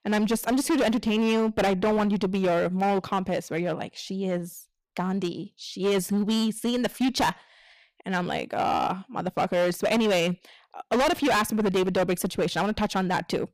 And I'm just, I'm just here to entertain you, but I don't want you to be your moral compass where you're like, she is Gandhi. She is who we see in the future. And I'm like, ah, oh, motherfuckers. But anyway, a lot of you asked me about the David Dobrik situation. I want to touch on that too.